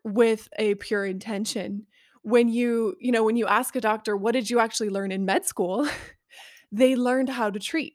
with a pure intention when you you know when you ask a doctor what did you actually learn in med school they learned how to treat